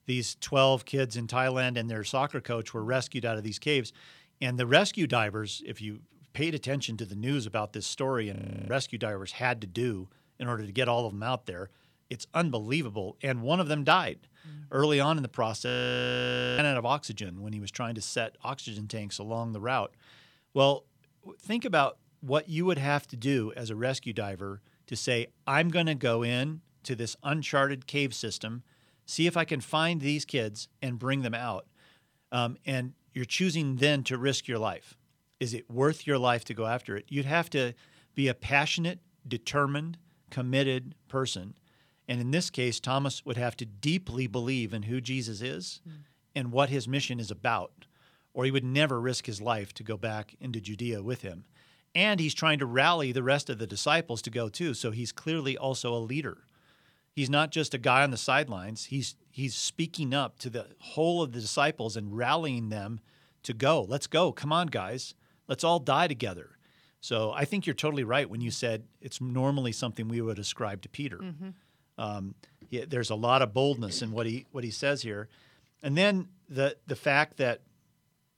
these 12 kids in Thailand and their soccer coach were rescued out of these caves. And the rescue divers, if you paid attention to the news about this story and rescue divers had to do in order to get all of them out there, it's unbelievable. And one of them died mm-hmm. early on in the process ran out of oxygen when he was trying to set oxygen tanks along the route. Well, think about what you would have to do as a rescue diver to say i'm going to go in to this uncharted cave system see if i can find these kids and bring them out um, and you're choosing then to risk your life. is it worth your life to go after it you'd have to be a passionate determined committed person and in this case thomas would have to deeply believe in who jesus is mm. and what his mission is about or he would never risk his life to go back into judea with him. And he's trying to rally the rest of the disciples to go, too. So he's clearly also a leader. He's not just a guy on the sidelines. he's he's speaking up to the whole of the disciples and rallying them to go. Let's go. come on, guys. Let's all die together. So I think you're totally right when you said it's normally something we would ascribe to Peter. Mm-hmm. Um, yeah, there's a lot of boldness in what he what he says here. And then the the fact that